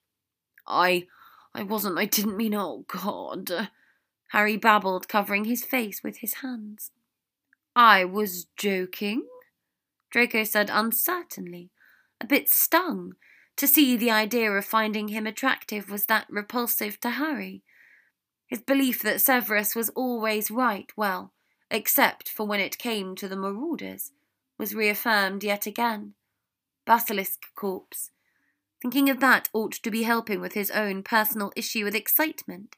i i wasn't i didn't mean oh god harry babbled covering his face with his hands I was joking, Draco said uncertainly, a bit stung, to see the idea of finding him attractive was that repulsive to Harry. His belief that Severus was always right, well, except for when it came to the marauders, was reaffirmed yet again. Basilisk corpse. Thinking of that ought to be helping with his own personal issue with excitement.